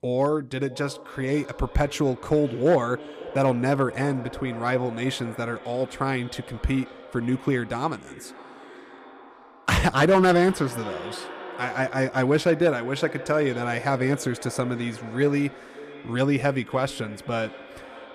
Or did it just create a perpetual Cold War that'll never end between rival nations that are all trying to compete for nuclear dominance? I don't have answers to those. I, I, I wish I did. I wish I could tell you that I have answers to some of these really, really heavy questions, but